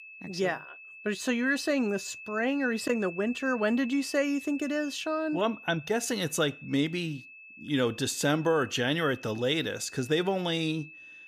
Actually. Yeah, but so you were saying the spring, or you saying the winter? When did you say you think it is, Sean? Well, I'm, I'm guessing it's like maybe you know December or January at the latest, because they've only.